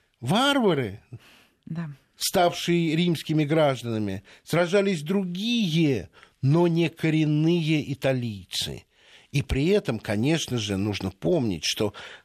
варвары, да. ставшие римскими гражданами. Сражались другие, но не коренные италийцы. И при этом, конечно же, нужно помнить, что